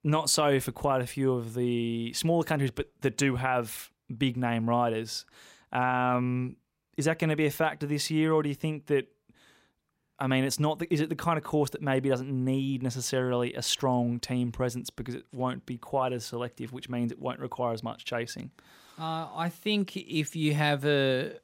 not so for quite a few of the smaller countries, but that do have big name riders. Um, is that going to be a factor this year, or do you think that, I mean, it's not the, is it the kind of course that maybe doesn't need necessarily a strong team presence because it won't be quite as selective, which means it won't require as much chasing? Uh, I think if you have a